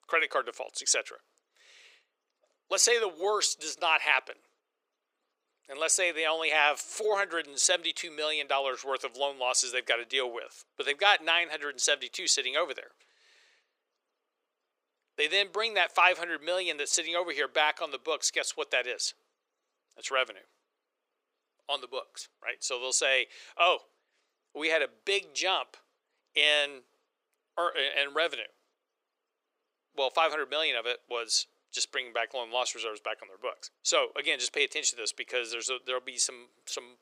credit card defaults, et cetera. Let's say the worst does not happen and let's say they only have $472 million worth of loan losses they've got to deal with but they've got 972 sitting over there they then bring that 500 million that's sitting over here back on the books guess what that is that's revenue on the books right so they'll say oh we had a big jump in, in revenue well 500 million of it was just bringing back loan loss reserves back on their books. So, again, just pay attention to this because there's a, there'll be some, some